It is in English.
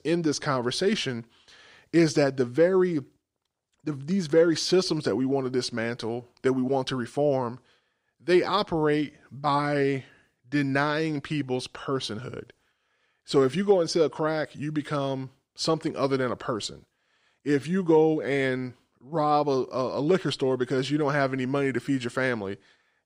in this conversation is that the very the, these very systems that we want to dismantle, that we want to reform, they operate by denying people's personhood. So if you go and sell crack, you become something other than a person. If you go and rob a, a liquor store because you don't have any money to feed your family